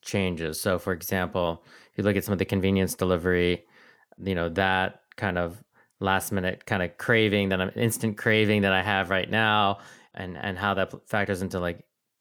changes. So, for example, if you look at some of the convenience delivery, you know that kind of last minute kind of craving that I'm instant craving that I have right now, and and how that factors into like